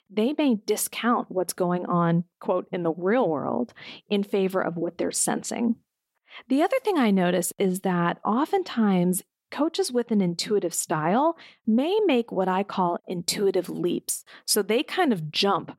they may discount what's going on, quote, in the real world in favor of what they're sensing. The other thing I notice is that oftentimes, Coaches with an intuitive style may make what I call intuitive leaps. So they kind of jump